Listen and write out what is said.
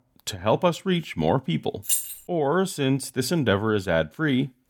to help us reach more people or since this endeavor is ad free